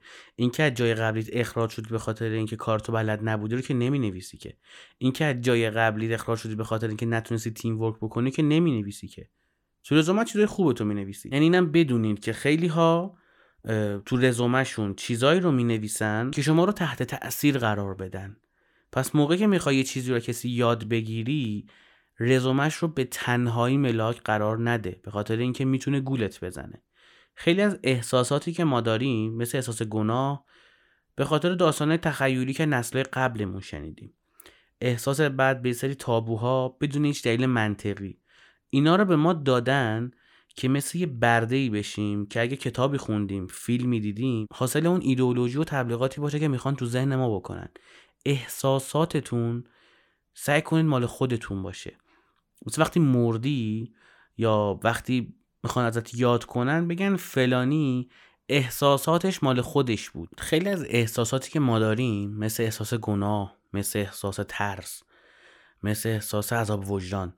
اینکه از جای قبلیت اخراج شدی به خاطر اینکه کارتو بلد نبودی رو که نمی نویسی که اینکه از جای قبلیت اخراج شدی به خاطر اینکه نتونستی تیم ورک بکنی رو که نمی نویسی که تو رزومه چیزهای خوبه تو می نویسی یعنی اینم بدونین که خیلی ها تو رزومه شون چیزایی رو می نویسن که شما رو تحت تاثیر قرار بدن پس موقعی که میخوای یه چیزی رو کسی یاد بگیری رزومش رو به تنهایی ملاک قرار نده به خاطر اینکه میتونه گولت بزنه خیلی از احساساتی که ما داریم مثل احساس گناه به خاطر داستان تخیلی که نسل قبلمون شنیدیم احساس بعد به سری تابوها بدون هیچ دلیل منطقی اینا رو به ما دادن که مثل یه برده بشیم که اگه کتابی خوندیم، فیلمی دیدیم، حاصل اون ایدئولوژی و تبلیغاتی باشه که میخوان تو ذهن ما بکنن. احساساتتون سعی کنید مال خودتون باشه. مثل وقتی مردی یا وقتی میخوان ازت یاد کنن بگن فلانی احساساتش مال خودش بود خیلی از احساساتی که ما داریم مثل احساس گناه مثل احساس ترس مثل احساس عذاب وجدان